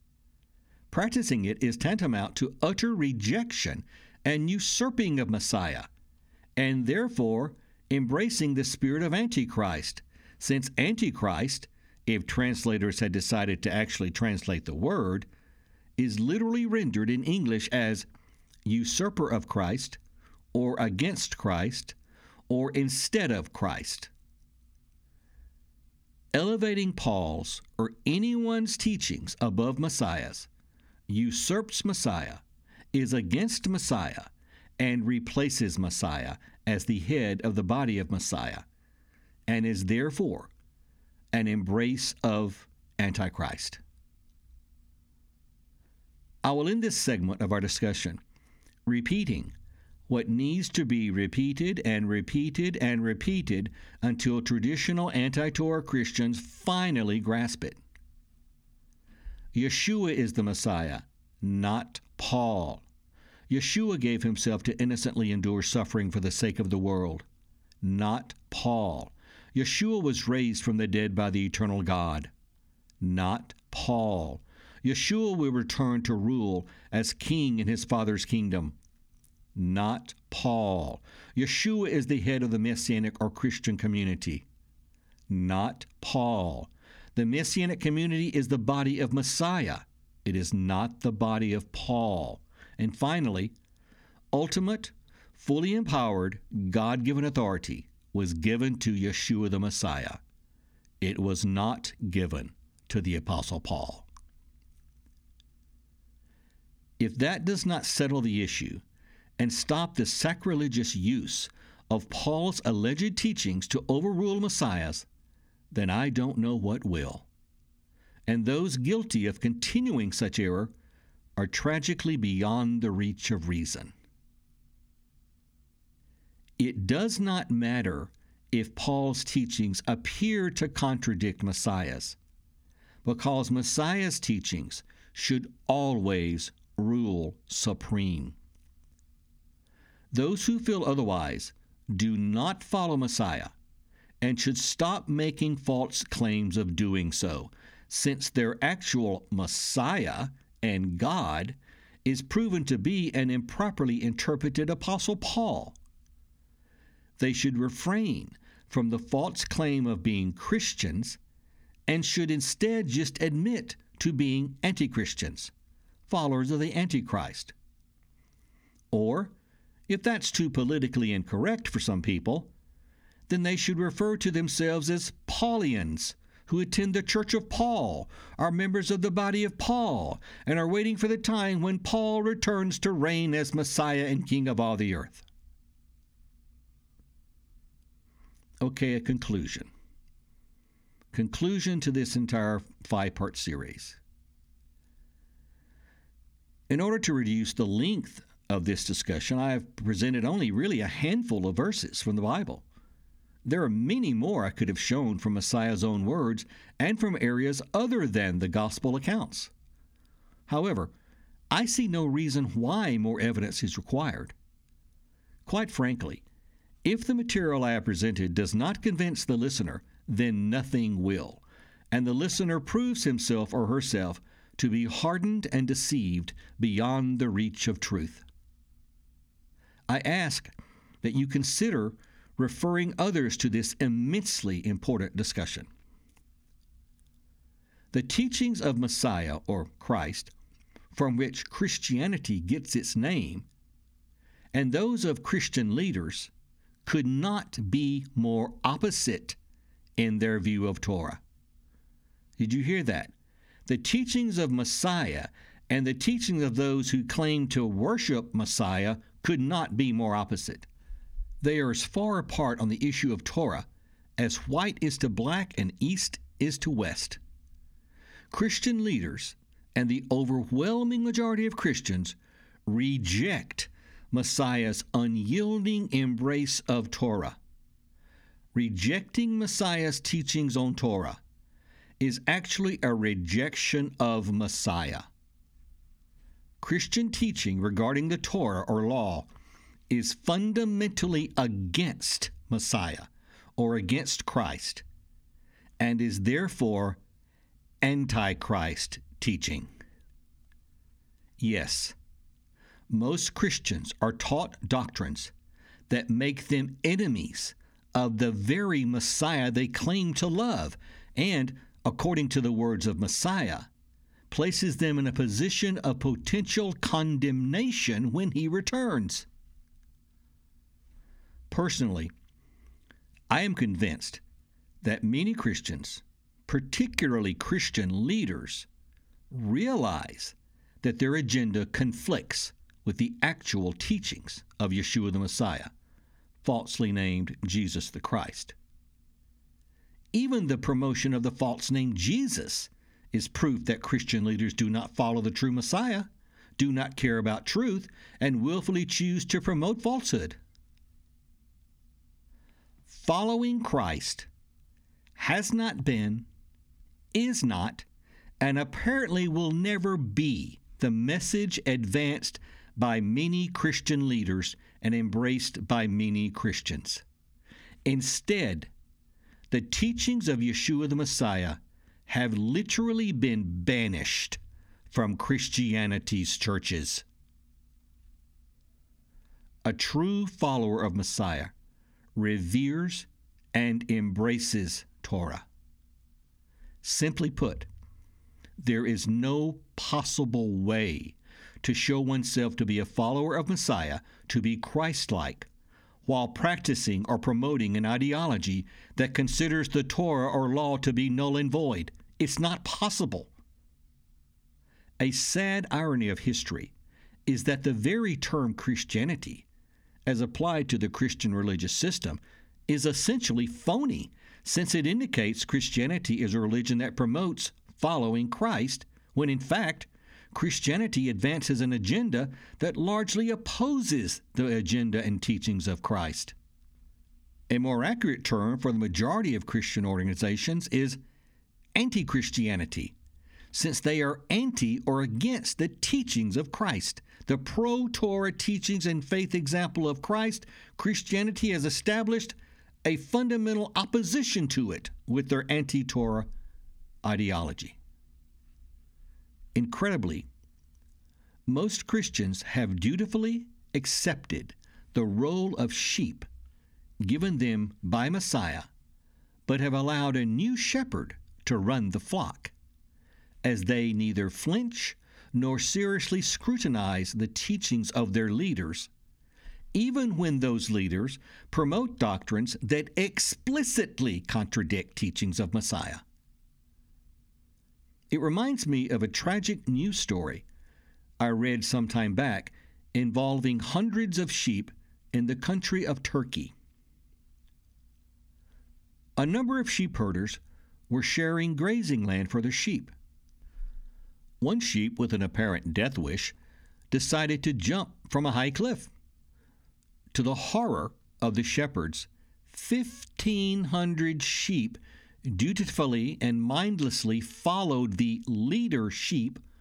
Practicing it is tantamount to utter rejection and usurping of Messiah, and therefore embracing the spirit of Antichrist, since Antichrist, if translators had decided to actually translate the word, is literally rendered in English as usurper of Christ or against christ or instead of christ. elevating paul's or anyone's teachings above messiah's usurps messiah, is against messiah, and replaces messiah as the head of the body of messiah, and is therefore an embrace of antichrist. i will end this segment of our discussion, repeating. What needs to be repeated and repeated and repeated until traditional anti Torah Christians finally grasp it Yeshua is the Messiah, not Paul. Yeshua gave himself to innocently endure suffering for the sake of the world. Not Paul. Yeshua was raised from the dead by the eternal God. Not Paul. Yeshua will return to rule as king in his Father's kingdom. Not Paul. Yeshua is the head of the Messianic or Christian community. Not Paul. The Messianic community is the body of Messiah. It is not the body of Paul. And finally, ultimate, fully empowered, God given authority was given to Yeshua the Messiah. It was not given to the Apostle Paul. If that does not settle the issue, and stop the sacrilegious use of Paul's alleged teachings to overrule Messiahs, then I don't know what will. And those guilty of continuing such error are tragically beyond the reach of reason. It does not matter if Paul's teachings appear to contradict Messiahs, because Messiah's teachings should always rule supreme. Those who feel otherwise do not follow Messiah and should stop making false claims of doing so, since their actual Messiah and God is proven to be an improperly interpreted Apostle Paul. They should refrain from the false claim of being Christians and should instead just admit to being anti Christians, followers of the Antichrist. Or, if that's too politically incorrect for some people, then they should refer to themselves as Paulians who attend the Church of Paul, are members of the body of Paul, and are waiting for the time when Paul returns to reign as Messiah and King of all the earth. Okay, a conclusion. Conclusion to this entire five part series. In order to reduce the length, of this discussion, I have presented only really a handful of verses from the Bible. There are many more I could have shown from Messiah's own words and from areas other than the gospel accounts. However, I see no reason why more evidence is required. Quite frankly, if the material I have presented does not convince the listener, then nothing will, and the listener proves himself or herself to be hardened and deceived beyond the reach of truth. I ask that you consider referring others to this immensely important discussion. The teachings of Messiah or Christ, from which Christianity gets its name, and those of Christian leaders could not be more opposite in their view of Torah. Did you hear that? The teachings of Messiah and the teachings of those who claim to worship Messiah. Could not be more opposite. They are as far apart on the issue of Torah as white is to black and east is to west. Christian leaders, and the overwhelming majority of Christians, reject Messiah's unyielding embrace of Torah. Rejecting Messiah's teachings on Torah is actually a rejection of Messiah. Christian teaching regarding the Torah or law is fundamentally against Messiah or against Christ and is therefore antichrist teaching. Yes. Most Christians are taught doctrines that make them enemies of the very Messiah they claim to love and according to the words of Messiah Places them in a position of potential condemnation when he returns. Personally, I am convinced that many Christians, particularly Christian leaders, realize that their agenda conflicts with the actual teachings of Yeshua the Messiah, falsely named Jesus the Christ. Even the promotion of the false name Jesus. Is proof that Christian leaders do not follow the true Messiah, do not care about truth, and willfully choose to promote falsehood. Following Christ has not been, is not, and apparently will never be the message advanced by many Christian leaders and embraced by many Christians. Instead, the teachings of Yeshua the Messiah. Have literally been banished from Christianity's churches. A true follower of Messiah reveres and embraces Torah. Simply put, there is no possible way to show oneself to be a follower of Messiah, to be Christ like, while practicing or promoting an ideology that considers the Torah or law to be null and void. It's not possible. A sad irony of history is that the very term Christianity, as applied to the Christian religious system, is essentially phony, since it indicates Christianity is a religion that promotes following Christ, when in fact, Christianity advances an agenda that largely opposes the agenda and teachings of Christ. A more accurate term for the majority of Christian organizations is Anti Christianity, since they are anti or against the teachings of Christ. The pro Torah teachings and faith example of Christ, Christianity has established a fundamental opposition to it with their anti Torah ideology. Incredibly, most Christians have dutifully accepted the role of sheep given them by Messiah, but have allowed a new shepherd to run the flock as they neither flinch nor seriously scrutinize the teachings of their leaders even when those leaders promote doctrines that explicitly contradict teachings of messiah. it reminds me of a tragic news story i read some time back involving hundreds of sheep in the country of turkey a number of sheep herders were sharing grazing land for their sheep. One sheep, with an apparent death wish, decided to jump from a high cliff. To the horror of the shepherds, fifteen hundred sheep dutifully and mindlessly followed the leader sheep